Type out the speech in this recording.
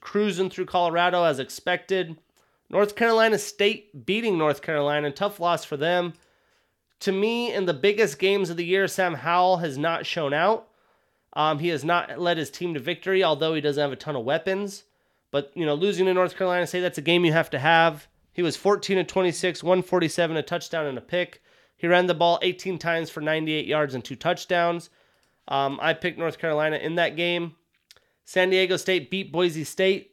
cruising through Colorado as expected North Carolina State beating North Carolina tough loss for them to me in the biggest games of the year Sam Howell has not shown out um, he has not led his team to victory although he doesn't have a ton of weapons but you know losing to North Carolina say that's a game you have to have he was 14 of 26 147 a touchdown and a pick he ran the ball 18 times for 98 yards and two touchdowns um, I picked North Carolina in that game San Diego State beat Boise State